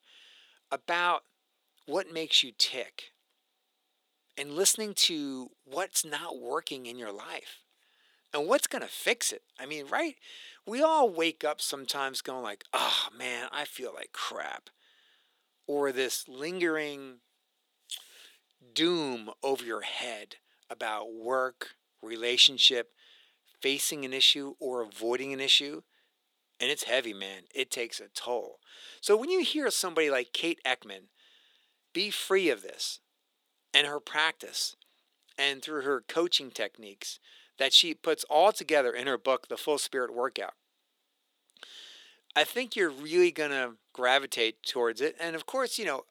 About what makes you tick and listening to what's not working in your life and what's going to fix it. I mean, right? We all wake up sometimes going like, "Oh man, I feel like crap." Or this lingering doom over your head about work, relationship, Facing an issue or avoiding an issue. And it's heavy, man. It takes a toll. So when you hear somebody like Kate Ekman be free of this and her practice and through her coaching techniques that she puts all together in her book, The Full Spirit Workout, I think you're really going to gravitate towards it. And of course, you know,